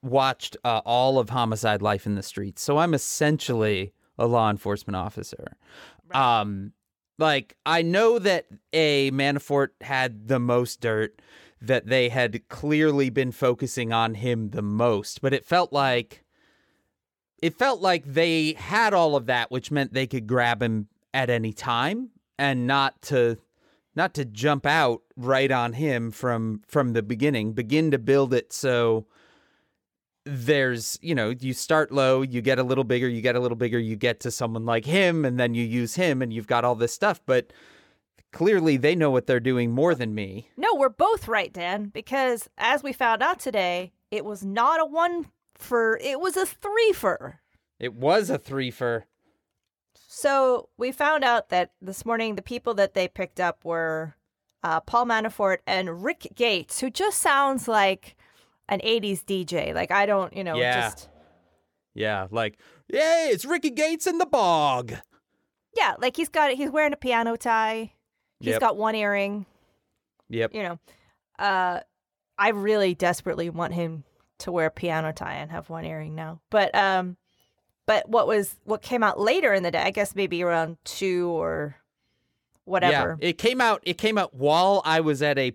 watched uh, all of homicide life in the streets so i'm essentially a law enforcement officer right. um like i know that a manafort had the most dirt that they had clearly been focusing on him the most but it felt like it felt like they had all of that which meant they could grab him at any time and not to not to jump out right on him from from the beginning begin to build it so there's you know you start low you get a little bigger you get a little bigger you get to someone like him and then you use him and you've got all this stuff but clearly they know what they're doing more than me no we're both right dan because as we found out today it was not a one for it was a three for it was a three for so we found out that this morning the people that they picked up were uh, paul manafort and rick gates who just sounds like an 80s DJ like I don't you know yeah. just yeah like yay, hey, it's Ricky Gates in the bog yeah like he's got he's wearing a piano tie he's yep. got one earring yep you know uh I really desperately want him to wear a piano tie and have one earring now but um but what was what came out later in the day I guess maybe around two or whatever yeah. it came out it came out while I was at a